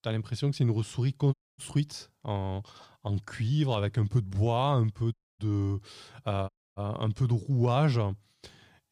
tu as l'impression que c'est une souris construite en. En cuivre, avec un peu de bois, un peu de, euh, un peu de rouage.